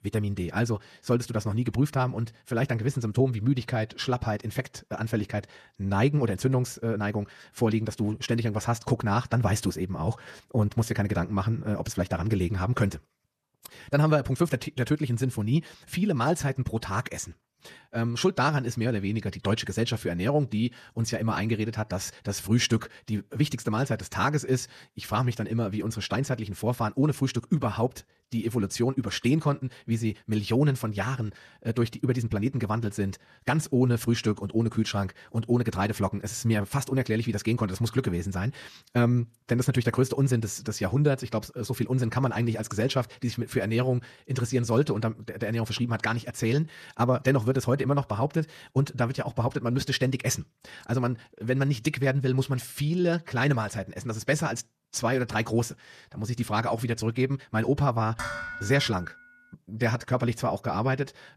Vitamin D. Also solltest du das noch nie geprüft haben und vielleicht an gewissen Symptomen wie Müdigkeit, Schlappheit, Infektanfälligkeit neigen oder Entzündungsneigung vorliegen, dass du ständig irgendwas hast, guck nach, dann weißt du es eben auch und musst dir keine Gedanken machen, ob es vielleicht daran gelegen haben könnte. Dann haben wir Punkt 5 der, T- der tödlichen Sinfonie. Viele Mahlzeiten pro Tag essen. Ähm, Schuld daran ist mehr oder weniger die Deutsche Gesellschaft für Ernährung, die uns ja immer eingeredet hat, dass das Frühstück die wichtigste Mahlzeit des Tages ist. Ich frage mich dann immer, wie unsere steinzeitlichen Vorfahren ohne Frühstück überhaupt die Evolution überstehen konnten, wie sie Millionen von Jahren äh, durch die, über diesen Planeten gewandelt sind. Ganz ohne Frühstück und ohne Kühlschrank und ohne Getreideflocken. Es ist mir fast unerklärlich, wie das gehen konnte. Das muss Glück gewesen sein. Ähm, denn das ist natürlich der größte Unsinn des, des Jahrhunderts. Ich glaube, so viel Unsinn kann man eigentlich als Gesellschaft, die sich für Ernährung interessieren sollte und der Ernährung verschrieben hat, gar nicht erzählen. Aber dennoch wird es heute immer noch behauptet. Und da wird ja auch behauptet, man müsste ständig essen. Also man, wenn man nicht dick werden will, muss man viele kleine Mahlzeiten essen, das ist besser als zwei oder drei große. Da muss ich die Frage auch wieder zurückgeben. Mein Opa war sehr schlank. Der hat körperlich zwar auch gearbeitet.